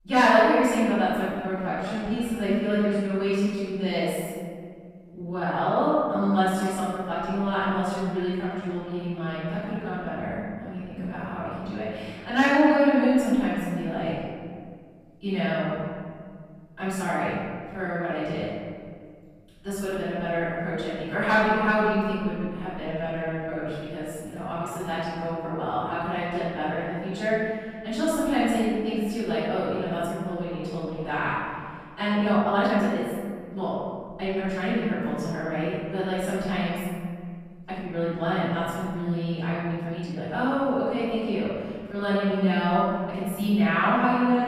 yeah, I like what you're saying about that self reflection piece because I feel like there's no way to do this. Well, unless you're self reflecting a lot and unless you're really comfortable being like, That could have gone better. Let me think about how I can do it. And I will go to Moon sometimes and be like, you know, I'm sorry for what I did. This would have been a better approach, I think. Or how do how do you think would be, have been a better approach? Because, you know, obviously that didn't go over well. How could I have done better in the future? And she'll sometimes say things too, like, Oh, you know, that's hurtful when you told me that. And, you know, a lot of times it's well, I'm never trying to be hurtful to her, right? But like sometimes I can be really blunt, and that's been really eye opening for me to be like, oh, okay, thank you for letting me know. I can see now how you would have